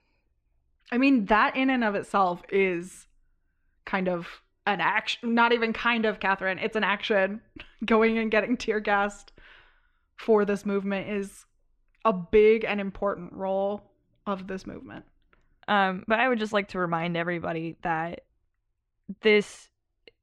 I mean that in and of itself is kind of an action not even kind of Catherine, it's an action. Going and getting tear gassed for this movement is a big and important role of this movement. Um, but I would just like to remind everybody that this